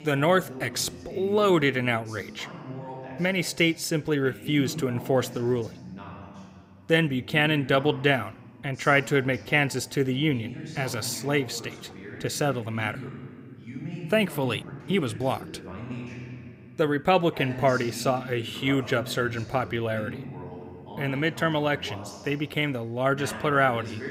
The North exploded in outrage. Many states simply refused to enforce the ruling. Then Buchanan doubled down and tried to admit Kansas to the Union as a slave state to settle the matter. Thankfully, he was blocked. The Republican Party saw a huge upsurge in popularity. In the midterm elections, they became the largest plurality